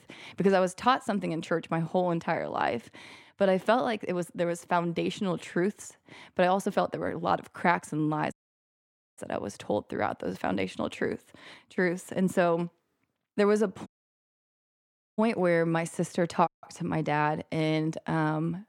Because I was taught something in church my whole entire life, but I felt like it was there was foundational truths, but I also felt there were a lot of cracks and lies that I was told throughout those foundational truth truths. And so, there was a point where my sister talked to my dad, and um,